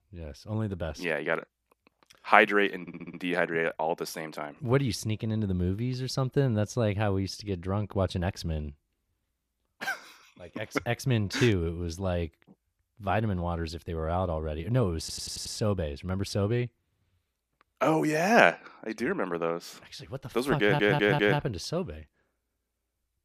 Yes, only the best. Yeah, you got to hydrate and dehydrate all at the same time. What are you, sneaking into the movies or something? That's like how we used to get drunk watching X-Men. Like X- X-Men 2, it was like vitamin waters if they were out already. No, it was Sobeys. Remember Sobey? Oh, yeah. I do remember those. Actually, what the those fuck were happened to Sobey?